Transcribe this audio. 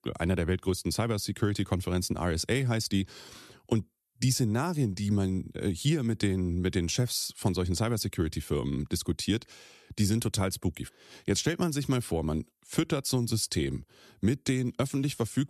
einer der weltgrößten Cybersecurity-Konferenzen RSA heißt die. Die Szenarien, die man hier mit den, mit den Chefs von solchen Cybersecurity-Firmen diskutiert, die sind total spooky. Jetzt stellt man sich mal vor, man füttert so ein System mit den öffentlich